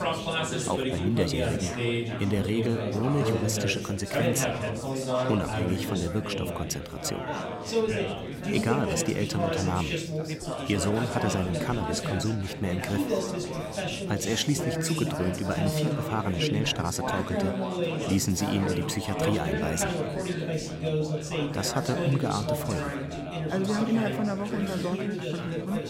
Auch bei Minderjährigen in der Regel ohne juristische Konsequenzen, unabhängig von der Wirkstoffkonzentration. Egal, was die Eltern unternahmen, ihr Sohn hatte seinen Cannabiskonsum nicht mehr im Griff. Als er schließlich zugedröhnt über eine vielbefahrene Schnellstraße torkelte, ließen sie ihn in die Psychiatrie einweisen. Das hatte ungeahnte Folgen. Also wir haben innerhalb von einer Woche unser Sorgerecht verloren,